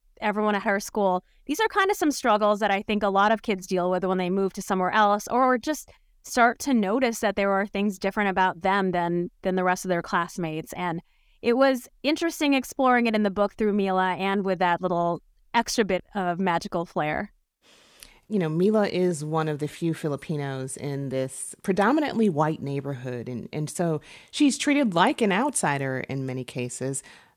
everyone at her school. These are kind of some struggles that I think a lot of kids deal with when they move to somewhere else or just start to notice that there are things different about them than than the rest of their classmates and it was interesting exploring it in the book through Mila and with that little extra bit of magical flair. You know, Mila is one of the few Filipinos in this predominantly white neighborhood and and so she's treated like an outsider in many cases.